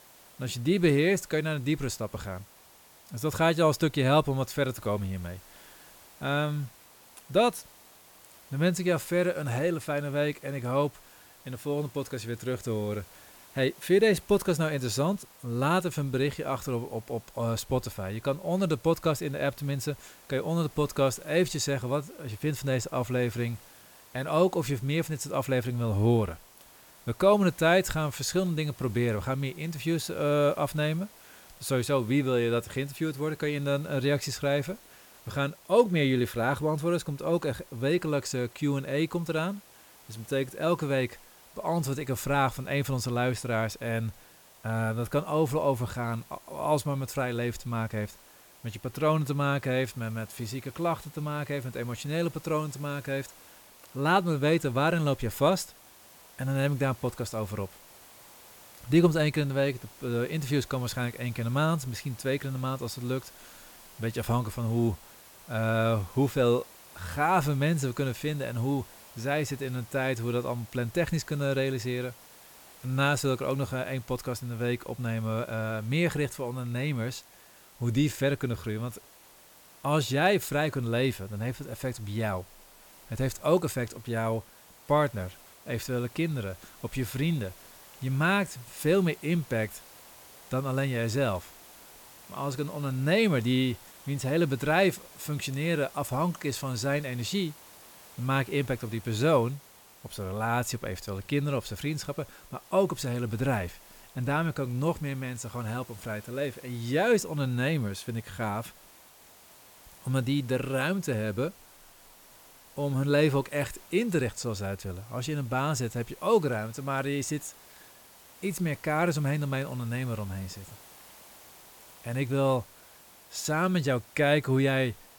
En als je die beheerst, kan je naar de diepere stappen gaan. Dus dat gaat je al een stukje helpen om wat verder te komen hiermee. Um, dat. Dan wens ik jou verder een hele fijne week. En ik hoop in de volgende podcast je weer terug te horen. Hé, hey, vind je deze podcast nou interessant? Laat even een berichtje achter op, op, op Spotify. Je kan onder de podcast in de app tenminste... kan je onder de podcast eventjes zeggen... wat je vindt van deze aflevering. En ook of je meer van dit soort afleveringen wil horen. De komende tijd gaan we verschillende dingen proberen. We gaan meer interviews uh, afnemen. Dus sowieso, wie wil je dat er geïnterviewd wordt... kan je in de, een reactie schrijven. We gaan ook meer jullie vragen beantwoorden. Er dus komt ook een wekelijkse Q&A komt eraan. Dus dat betekent elke week beantwoord ik een vraag van een van onze luisteraars. En uh, dat kan overal overgaan, als men maar met vrij vrije leven te maken heeft, met je patronen te maken heeft, met, met fysieke klachten te maken heeft, met emotionele patronen te maken heeft. Laat me weten waarin loop je vast en dan neem ik daar een podcast over op. Die komt één keer in de week. De, de interviews komen waarschijnlijk één keer in de maand, misschien twee keer in de maand als het lukt. Een beetje afhankelijk van hoe, uh, hoeveel gave mensen we kunnen vinden en hoe... Zij zit in een tijd hoe we dat allemaal plan technisch kunnen realiseren. En daarnaast wil ik er ook nog één podcast in de week opnemen... Uh, meer gericht voor ondernemers, hoe die verder kunnen groeien. Want als jij vrij kunt leven, dan heeft het effect op jou. Het heeft ook effect op jouw partner, eventuele kinderen, op je vrienden. Je maakt veel meer impact dan alleen jijzelf. Maar als ik een ondernemer die niet hele bedrijf functioneren... afhankelijk is van zijn energie... Dan maak ik impact op die persoon, op zijn relatie, op eventuele kinderen, op zijn vriendschappen, maar ook op zijn hele bedrijf. En daarmee kan ik nog meer mensen gewoon helpen om vrij te leven. En juist ondernemers vind ik gaaf, omdat die de ruimte hebben om hun leven ook echt in te richten zoals ze het willen. Als je in een baan zit, heb je ook ruimte, maar je zit iets meer kaders omheen dan bij een ondernemer omheen zitten. En ik wil samen met jou kijken hoe jij